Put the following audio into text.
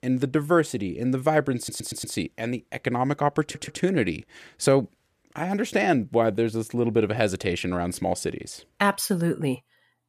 and the diversity and the vibrancy and the economic opportunity so I understand why there's this little bit of a hesitation around small cities. Absolutely.